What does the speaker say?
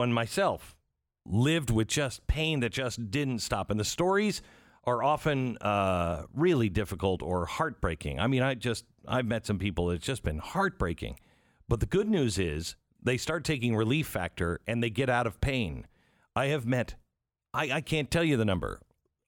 one myself, lived with just pain that just didn't stop. And the stories. Are often uh, really difficult or heartbreaking, I mean I just I 've met some people it 's just been heartbreaking. but the good news is they start taking relief factor and they get out of pain. I have met i, I can 't tell you the number